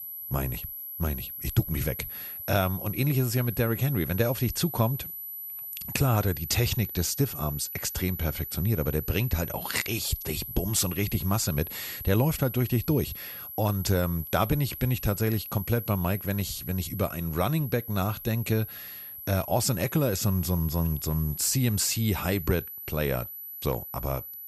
meine ich, meine ich, ich duck mich weg. Ähm, und ähnlich ist es ja mit Derrick Henry, wenn der auf dich zukommt, Klar, hat er die Technik des Stiffarms extrem perfektioniert, aber der bringt halt auch richtig Bums und richtig Masse mit. Der läuft halt durch dich durch. Und ähm, da bin ich, bin ich tatsächlich komplett beim Mike, wenn ich, wenn ich über einen Running Back nachdenke. Äh, Austin Eckler ist so ein, so, ein, so, ein, so ein CMC-Hybrid-Player, So, aber